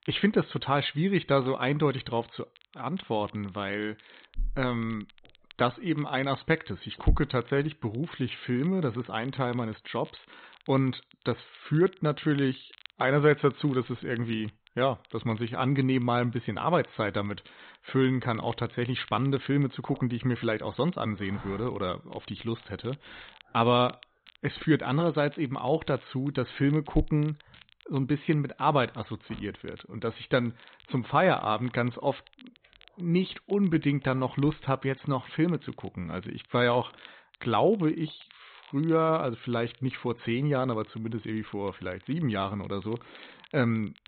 ich finde es total schwierig, da so eindeutig drauf zu antworten, weil ähm, das eben ein Aspekt ist. Ich gucke tatsächlich beruflich Filme, das ist ein Teil meines Jobs. Und das führt natürlich einerseits dazu, dass es irgendwie. Ja, dass man sich angenehm mal ein bisschen Arbeitszeit damit füllen kann, auch tatsächlich spannende Filme zu gucken, die ich mir vielleicht auch sonst ansehen würde oder auf die ich Lust hätte. Aber es führt andererseits eben auch dazu, dass Filme gucken so ein bisschen mit Arbeit assoziiert wird und dass ich dann zum Feierabend ganz oft nicht unbedingt dann noch Lust habe, jetzt noch Filme zu gucken. Also ich war ja auch, glaube ich, früher, also vielleicht nicht vor zehn Jahren, aber zumindest irgendwie vor vielleicht sieben Jahren oder so, ähm,